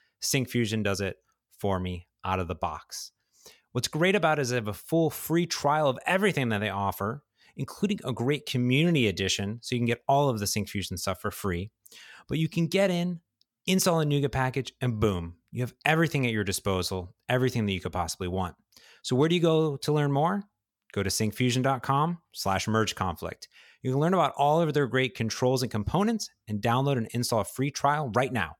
SyncFusion does it for me out of the box what's great about it is they have a full free trial of everything that they offer including a great community edition so you can get all of the syncfusion stuff for free but you can get in install a nuget package and boom you have everything at your disposal everything that you could possibly want so where do you go to learn more go to syncfusion.com slash mergeconflict you can learn about all of their great controls and components and download and install a free trial right now.